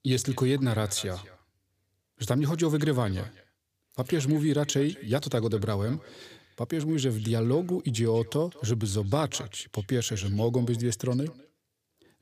jest tylko jedna racja, że tam nie chodzi o wygrywanie. Papież mówi raczej, ja to tak odebrałem. Papież mówi, że w dialogu idzie o to, żeby zobaczyć po pierwsze, że mogą być dwie strony,